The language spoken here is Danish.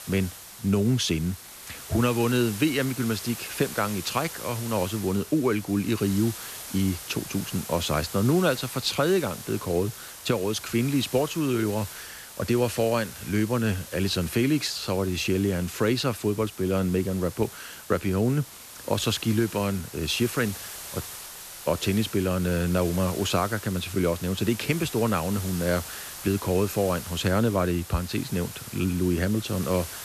men nogensinde. Hun har vundet VM i gymnastik fem gange i træk, og hun har også vundet OL-guld i Rio i 2016. Og nu er hun altså for tredje gang blevet kåret til årets kvindelige sportsudøvere, og det var foran løberne Alison Felix, så var det Shelley Ann Fraser, fodboldspilleren Megan Rapp og så skiløberen Schifrin, og og tennisspilleren Nauma Osaka kan man selvfølgelig også nævne. Så det er kæmpe store navne, hun er blevet kåret foran. Hos herrerne var det i parentes nævnt Louis Hamilton og